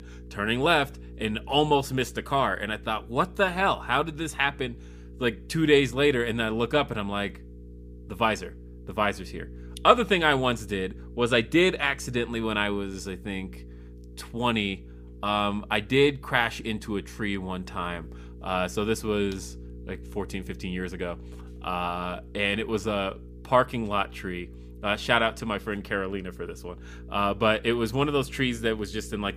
turning left and almost missed a car and i thought what the hell how did this happen like two days later and i look up and i'm like the visor the visor's here other thing i once did was i did accidentally when i was i think 20 um, i did crash into a tree one time uh, so this was like 14 15 years ago uh, and it was a parking lot tree uh, shout out to my friend carolina for this one uh, but it was one of those trees that was just in